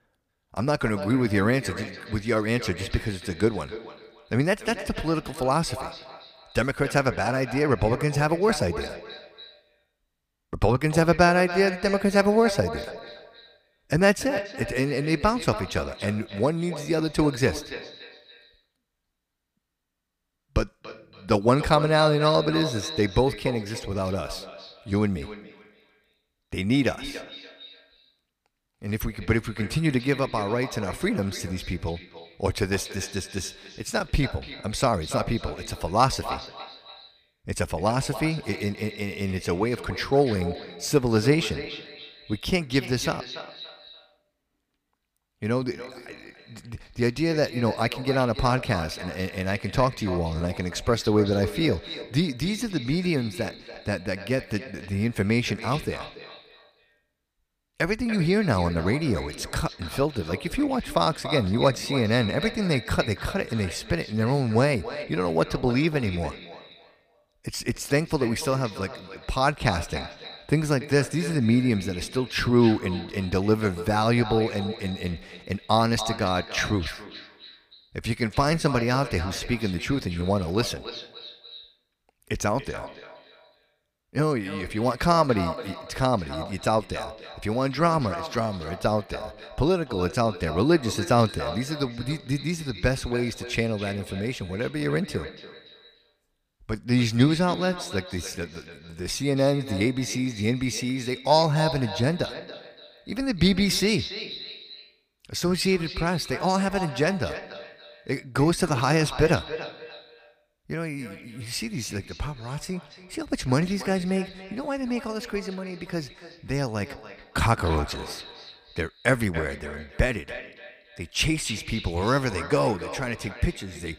I'm not going to agree with your answer with your answer just because it's a good one. I mean, that's that's the political philosophy. Democrats have a bad idea, Republicans have a worse idea. Republicans have a bad idea, the Democrats have a worse idea. And that's it. it and, and they bounce off each other, and one needs the other to exist. But the one commonality in all of it is, is they both can't exist without us, you and me. They need us. and if we, But if we continue to give up our rights and our freedoms to these people, or to this, this, this, this. It's not people. I'm sorry. It's not people. It's a philosophy. It's a philosophy and it's a way of controlling civilization. We can't give this up. You know, the, the idea that, you know, I can get on a podcast and, and I can talk to you all and I can express the way that I feel. These are the mediums that that, that get the the information out there. Everything you hear now on the radio, it's cut and filtered. Like if you watch Fox again, you watch CNN, everything they cut, they cut it and they spin it in their own way. You don't know what to believe anymore. It's, it's thankful that we still have like podcasting, things like this. These are the mediums that are still true and, and deliver valuable and, and, and, and honest to God truth. If you can find somebody out there who's speaking the truth and you want to listen, it's out there. You know if you want comedy, it's comedy, it's out there. If you want drama, it's drama, it's out there. Political, it's out there, religious, it's out there. these are the, these are the best ways to channel that information, whatever you're into. But these news outlets, like the, the the CNNs, the ABCs, the NBCs, they all have an agenda. Even the BBC, Associated Press, they all have an agenda. It goes to the highest bidder. You know, you, you see these like the paparazzi? See how much money these guys make? You know why they make all this crazy money? Because they're like cockroaches. They're everywhere, they're embedded. They chase these people wherever they go. They're trying to take pictures. They